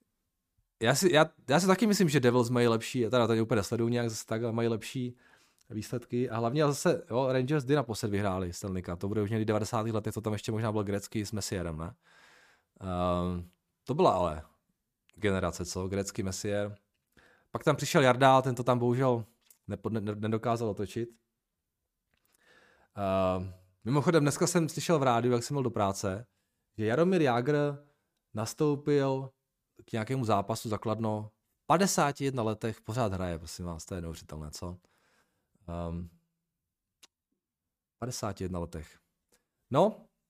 já si, já, já si taky myslím, že Devils mají lepší, teda tady úplně sleduju nějak, zase tak, ale mají lepší výsledky. A hlavně a zase jo, Rangers Dyna sed vyhráli Stelnika. To bude už někdy 90. let, to tam ještě možná byl grecký s Messierem, ne? Ehm, to byla ale generace, co? Grecký Messier. Pak tam přišel jardál, ten to tam bohužel ne- ne- nedokázal otočit. Ehm, mimochodem, dneska jsem slyšel v rádiu, jak jsem měl do práce, že Jaromir Jágr nastoupil k nějakému zápasu zakladno. 51 letech pořád hraje, prosím vás, to je neuvěřitelné, co? 51 letech. No,